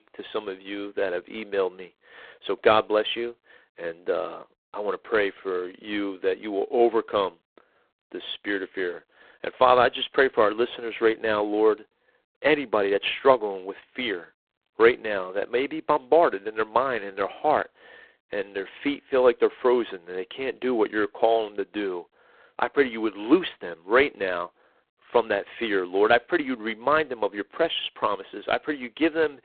to some of you that have emailed me. So God bless you. And uh, I want to pray for you that you will overcome the spirit of fear. And Father, I just pray for our listeners right now, Lord, anybody that's struggling with fear right now that may be bombarded in their mind and their heart and their feet feel like they're frozen and they can't do what you're calling them to do. I pray you would loose them right now from that fear, Lord. I pray you'd remind them of your precious promises. I pray you give them